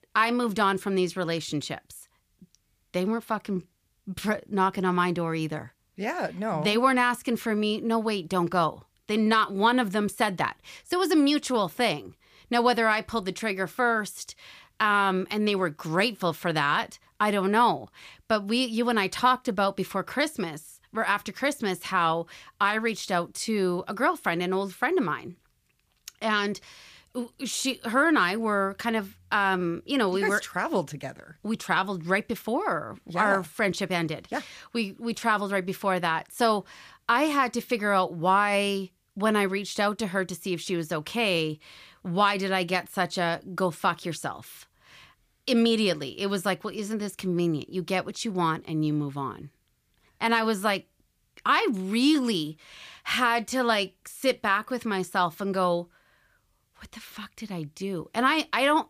i moved on from these relationships they weren't fucking knocking on my door either yeah no they weren't asking for me no wait don't go they not one of them said that so it was a mutual thing now whether i pulled the trigger first um, and they were grateful for that i don't know but we, you and i talked about before christmas were after Christmas, how I reached out to a girlfriend, an old friend of mine, and she, her and I were kind of, um, you know, you we guys were traveled together. We traveled right before yeah. our friendship ended. Yeah, we we traveled right before that. So I had to figure out why when I reached out to her to see if she was okay, why did I get such a go fuck yourself? Immediately, it was like, well, isn't this convenient? You get what you want and you move on and i was like i really had to like sit back with myself and go what the fuck did i do and i i don't